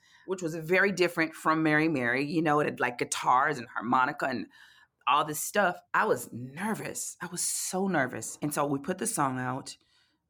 which was very different from Mary Mary, you know, it had like guitars and harmonica and all this stuff. I was nervous. I was so nervous. And so we put the song out.